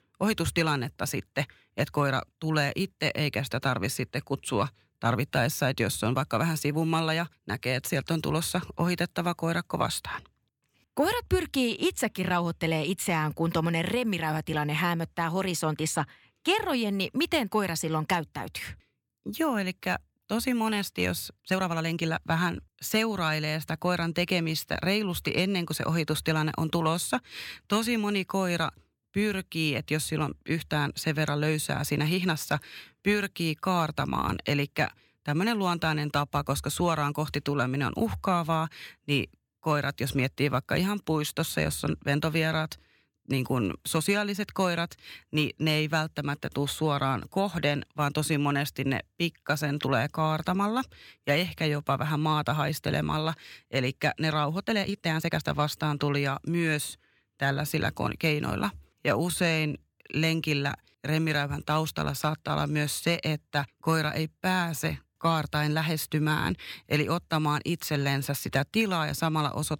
ohitustilannetta sitten, että koira tulee itse eikä sitä tarvitse sitten kutsua tarvittaessa. Että jos se on vaikka vähän sivummalla ja näkee, että sieltä on tulossa ohitettava koirakko vastaan. Koirat pyrkii itsekin rauhoittelee itseään, kun tuommoinen remmiräyhätilanne hämöttää horisontissa. Kerro, Jenni, miten koira silloin käyttäytyy? Joo, eli tosi monesti, jos seuraavalla lenkillä vähän seurailee sitä koiran tekemistä reilusti ennen kuin se ohitustilanne on tulossa, tosi moni koira pyrkii, että jos silloin yhtään sen verran löysää siinä hihnassa, pyrkii kaartamaan. Eli tämmöinen luontainen tapa, koska suoraan kohti tuleminen on uhkaavaa, niin koirat, jos miettii vaikka ihan puistossa, jos on ventovieraat, niin kuin sosiaaliset koirat, niin ne ei välttämättä tule suoraan kohden, vaan tosi monesti ne pikkasen tulee kaartamalla ja ehkä jopa vähän maata haistelemalla. Eli ne rauhoittelee itseään sekä sitä vastaan tulia myös tällaisilla keinoilla. Ja usein lenkillä remmiräivän taustalla saattaa olla myös se, että koira ei pääse kaartain lähestymään, eli ottamaan itselleensä sitä tilaa ja samalla